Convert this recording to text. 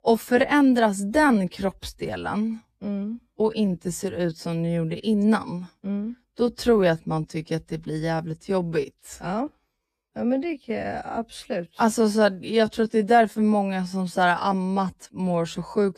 Och förändras den kroppsdelen mm. och inte ser ut som den gjorde innan, mm. då tror jag att man tycker att det blir jävligt jobbigt. Ja, ja men det kan, absolut. Alltså, så här, Jag tror att det är därför många som så här, ammat mår så